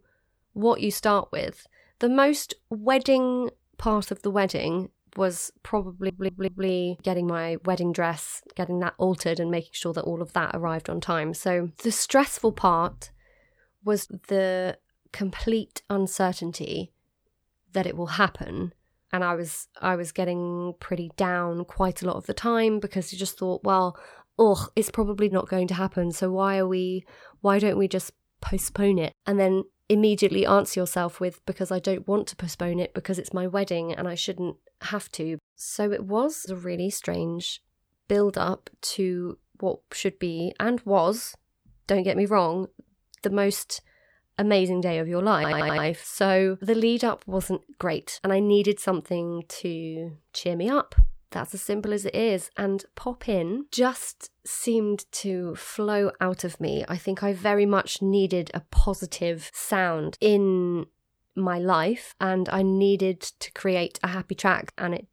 What you start with, the most wedding part of the wedding was probably getting my wedding dress, getting that altered, and making sure that all of that arrived on time. So the stressful part was the complete uncertainty that it will happen, and I was I was getting pretty down quite a lot of the time because you just thought, well, oh, it's probably not going to happen. So why are we? Why don't we just postpone it? And then. Immediately answer yourself with, because I don't want to postpone it because it's my wedding and I shouldn't have to. So it was a really strange build up to what should be and was, don't get me wrong, the most amazing day of your life. So the lead up wasn't great and I needed something to cheer me up. That's as simple as it is. And Pop In just seemed to flow out of me. I think I very much needed a positive sound in my life, and I needed to create a happy track, and it